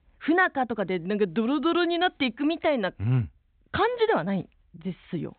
不仲とかでなんかドロドロになっていくみたいな感じではないですよ、うん